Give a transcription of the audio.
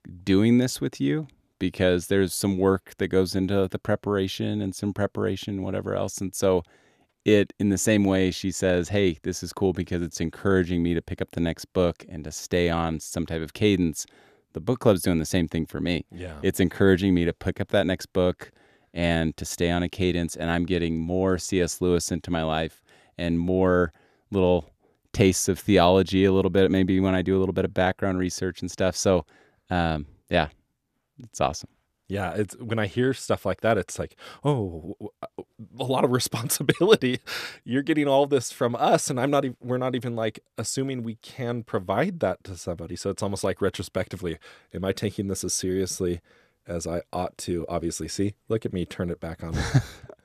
doing this with you because there's some work that goes into the preparation and some preparation, whatever else And so it in the same way she says, hey, this is cool because it's encouraging me to pick up the next book and to stay on some type of cadence. The book club's doing the same thing for me yeah it's encouraging me to pick up that next book and to stay on a cadence and I'm getting more CS Lewis into my life and more little tastes of theology a little bit maybe when I do a little bit of background research and stuff. so um, yeah it's awesome yeah it's when i hear stuff like that it's like oh w- w- a lot of responsibility you're getting all this from us and i'm not even we're not even like assuming we can provide that to somebody so it's almost like retrospectively am i taking this as seriously as i ought to obviously see look at me turn it back on